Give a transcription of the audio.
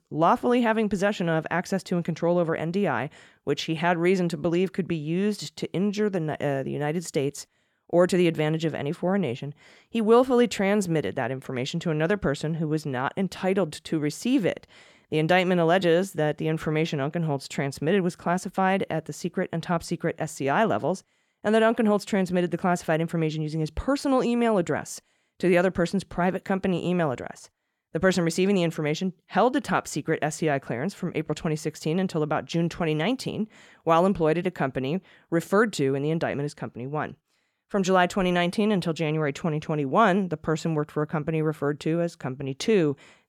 lawfully having possession of access to and control over NDI, which he had reason to believe could be used to injure the, uh, the United States or to the advantage of any foreign nation, he willfully transmitted that information to another person who was not entitled to receive it. The indictment alleges that the information Unkenholz transmitted was classified at the secret and top secret SCI levels and that Duncan Holtz transmitted the classified information using his personal email address to the other person's private company email address the person receiving the information held a top secret sci clearance from april 2016 until about june 2019 while employed at a company referred to in the indictment as company 1 from july 2019 until january 2021 the person worked for a company referred to as company 2